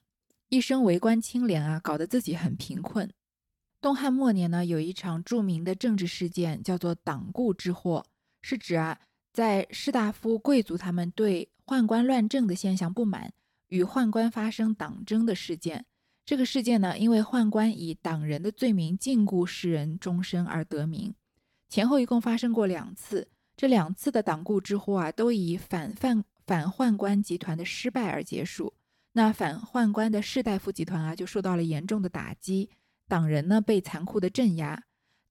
，一生为官清廉啊，搞得自己很贫困。东汉末年呢，有一场著名的政治事件，叫做“党锢之祸”，是指啊，在士大夫、贵族他们对宦官乱政的现象不满，与宦官发生党争的事件。这个事件呢，因为宦官以党人的罪名禁锢世人终身而得名。前后一共发生过两次。这两次的党锢之祸啊，都以反宦反宦官集团的失败而结束。那反宦官的士大夫集团啊，就受到了严重的打击。党人呢，被残酷的镇压